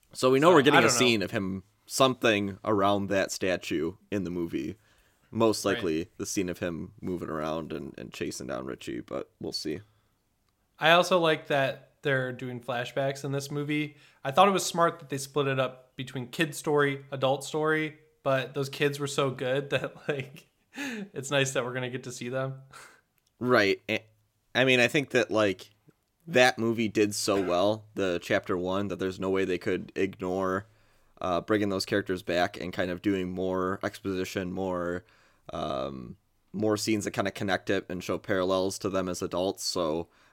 so we know so, we're getting a scene know. of him something around that statue in the movie most likely right. the scene of him moving around and, and chasing down richie but we'll see i also like that they're doing flashbacks in this movie i thought it was smart that they split it up between kid story adult story but those kids were so good that like it's nice that we're gonna get to see them right and- I mean, I think that like that movie did so well, the chapter one, that there's no way they could ignore uh, bringing those characters back and kind of doing more exposition, more um, more scenes that kind of connect it and show parallels to them as adults. So